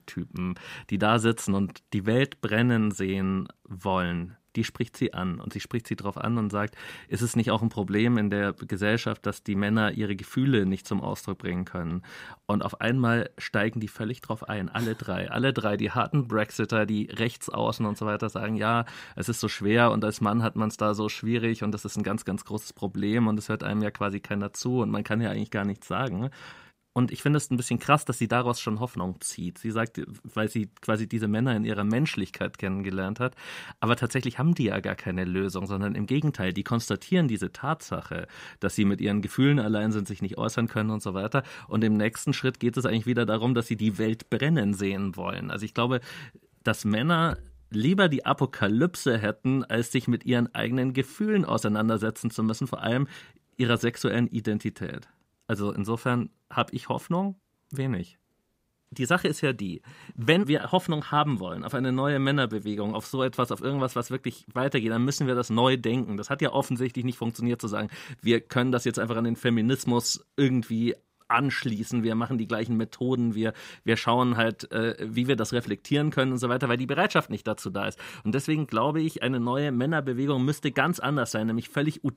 die da sitzen und die Welt brennen sehen wollen. Die spricht sie an und sie spricht sie drauf an und sagt: Ist es nicht auch ein Problem in der Gesellschaft, dass die Männer ihre Gefühle nicht zum Ausdruck bringen können? Und auf einmal steigen die völlig drauf ein, alle drei. Alle drei, die harten Brexiter, die Rechtsaußen und so weiter, sagen: Ja, es ist so schwer und als Mann hat man es da so schwierig und das ist ein ganz, ganz großes Problem und es hört einem ja quasi keiner zu und man kann ja eigentlich gar nichts sagen. Und ich finde es ein bisschen krass, dass sie daraus schon Hoffnung zieht. Sie sagt, weil sie quasi diese Männer in ihrer Menschlichkeit kennengelernt hat. Aber tatsächlich haben die ja gar keine Lösung, sondern im Gegenteil, die konstatieren diese Tatsache, dass sie mit ihren Gefühlen allein sind, sich nicht äußern können und so weiter. Und im nächsten Schritt geht es eigentlich wieder darum, dass sie die Welt brennen sehen wollen. Also ich glaube, dass Männer lieber die Apokalypse hätten, als sich mit ihren eigenen Gefühlen auseinandersetzen zu müssen, vor allem ihrer sexuellen Identität. Also insofern hab ich Hoffnung wenig. Die Sache ist ja die, wenn wir Hoffnung haben wollen auf eine neue Männerbewegung, auf so etwas, auf irgendwas, was wirklich weitergeht, dann müssen wir das neu denken. Das hat ja offensichtlich nicht funktioniert zu sagen, wir können das jetzt einfach an den Feminismus irgendwie Anschließen, wir machen die gleichen Methoden, wir, wir schauen halt, äh, wie wir das reflektieren können und so weiter, weil die Bereitschaft nicht dazu da ist. Und deswegen glaube ich, eine neue Männerbewegung müsste ganz anders sein, nämlich völlig